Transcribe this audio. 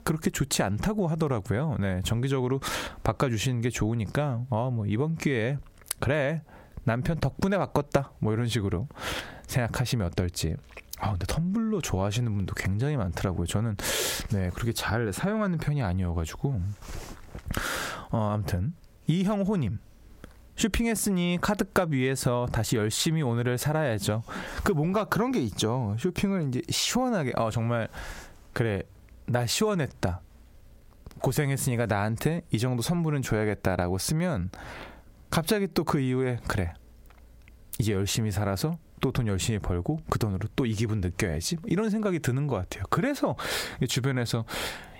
그렇게 좋지 않다고 하더라고요. 네. 정기적으로 바꿔주시는 게 좋으니까. 어, 뭐, 이번 기회에. 그래. 남편 덕분에 바꿨다. 뭐, 이런 식으로 생각하시면 어떨지. 아, 어 근데 텀블러 좋아하시는 분도 굉장히 많더라고요. 저는, 네. 그렇게 잘 사용하는 편이 아니어가지고. 어 아무튼 이형호님 쇼핑했으니 카드값 위해서 다시 열심히 오늘을 살아야죠. 그 뭔가 그런 게 있죠. 쇼핑을 이제 시원하게 어 정말 그래 나 시원했다 고생했으니까 나한테 이 정도 선물은 줘야겠다라고 쓰면 갑자기 또그 이후에 그래 이제 열심히 살아서 또돈 열심히 벌고 그 돈으로 또이 기분 느껴야지 이런 생각이 드는 것 같아요. 그래서 주변에서